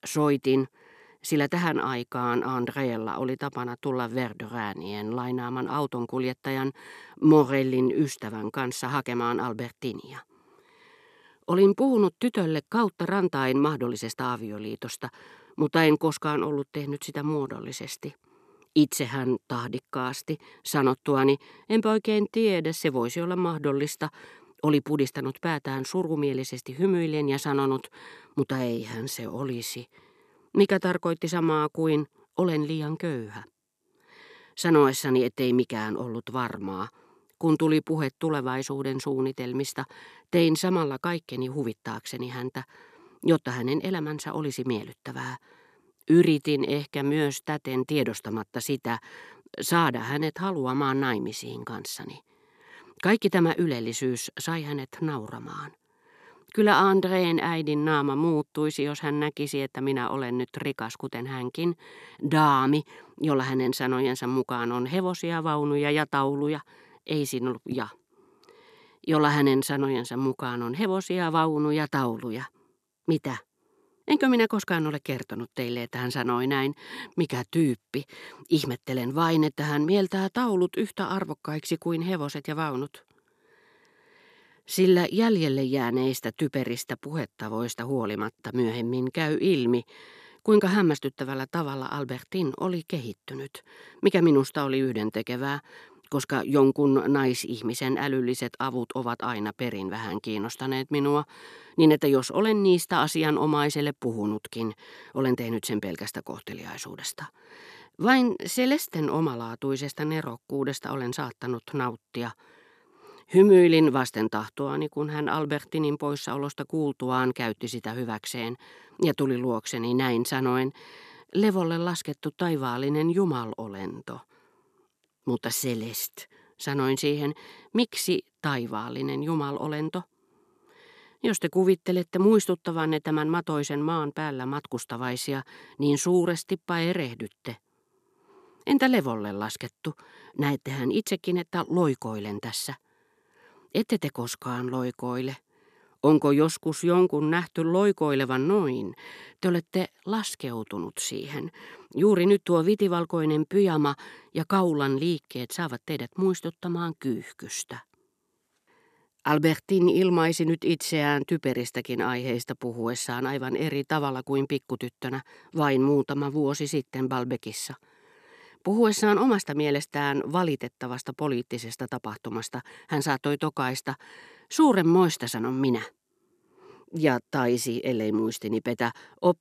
Soitin, sillä tähän aikaan Andreella oli tapana tulla Verduräänien lainaaman autonkuljettajan Morellin ystävän kanssa hakemaan Albertinia. Olin puhunut tytölle kautta rantain mahdollisesta avioliitosta, mutta en koskaan ollut tehnyt sitä muodollisesti. Itsehän tahdikkaasti sanottuani, enpä oikein tiedä, se voisi olla mahdollista, oli pudistanut päätään surumielisesti hymyillen ja sanonut, mutta eihän se olisi mikä tarkoitti samaa kuin olen liian köyhä. Sanoessani, ettei mikään ollut varmaa, kun tuli puhe tulevaisuuden suunnitelmista, tein samalla kaikkeni huvittaakseni häntä, jotta hänen elämänsä olisi miellyttävää. Yritin ehkä myös täten tiedostamatta sitä saada hänet haluamaan naimisiin kanssani. Kaikki tämä ylellisyys sai hänet nauramaan. Kyllä Andreen äidin naama muuttuisi, jos hän näkisi, että minä olen nyt rikas, kuten hänkin. Daami, jolla hänen sanojensa mukaan on hevosia, vaunuja ja tauluja. Ei sinulla ja. Jolla hänen sanojensa mukaan on hevosia, vaunuja, tauluja. Mitä? Enkö minä koskaan ole kertonut teille, että hän sanoi näin? Mikä tyyppi? Ihmettelen vain, että hän mieltää taulut yhtä arvokkaiksi kuin hevoset ja vaunut. Sillä jäljelle jääneistä typeristä puhettavoista huolimatta myöhemmin käy ilmi, kuinka hämmästyttävällä tavalla Albertin oli kehittynyt, mikä minusta oli yhdentekevää, koska jonkun naisihmisen älylliset avut ovat aina perin vähän kiinnostaneet minua, niin että jos olen niistä asianomaiselle puhunutkin, olen tehnyt sen pelkästä kohteliaisuudesta. Vain selesten omalaatuisesta nerokkuudesta olen saattanut nauttia. Hymyilin vasten tahtoani, kun hän Albertinin poissaolosta kuultuaan käytti sitä hyväkseen, ja tuli luokseni näin sanoen, levolle laskettu taivaallinen jumalolento. Mutta Celeste, sanoin siihen, miksi taivaallinen jumalolento? Jos te kuvittelette muistuttavanne tämän matoisen maan päällä matkustavaisia, niin suuresti paerehdytte. Entä levolle laskettu? Näettehän itsekin, että loikoilen tässä ette te koskaan loikoile. Onko joskus jonkun nähty loikoilevan noin? Te olette laskeutunut siihen. Juuri nyt tuo vitivalkoinen pyjama ja kaulan liikkeet saavat teidät muistuttamaan kyyhkystä. Albertin ilmaisi nyt itseään typeristäkin aiheista puhuessaan aivan eri tavalla kuin pikkutyttönä vain muutama vuosi sitten Balbekissa. Puhuessaan omasta mielestään valitettavasta poliittisesta tapahtumasta, hän saattoi tokaista, suuren sanon minä. Ja taisi, ellei muistini petä,